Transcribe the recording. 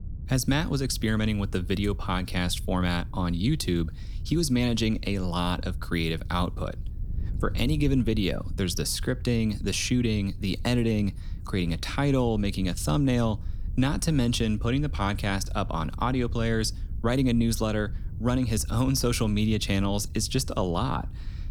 as Matt was experimenting with the video podcast format on YouTube, he was managing a lot of creative output. For any given video, there's the scripting, the shooting, the editing creating a title making a thumbnail not to mention putting the podcast up on audio players writing a newsletter running his own social media channels it's just a lot